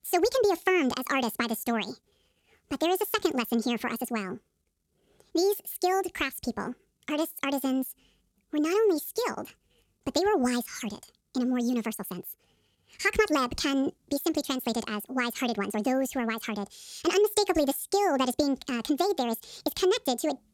So, we can be affirmed as artists by this story. But there is a second lesson here for us as well. These skilled craftspeople, artists, artisans, were not only skilled, but they were wise hearted in a more universal sense. Hakmat Leb can be simply translated as wise-hearted ones or those who are wise-hearted and unmistakably the skill that is being uh, conveyed there is, is connected to a